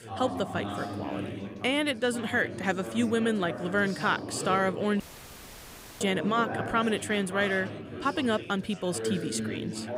help the fight for equality. And it doesn't hurt to have a few women like Laverne Cox, star of Orange Janet Mock, a prominent trans writer popping up on people's TV screens.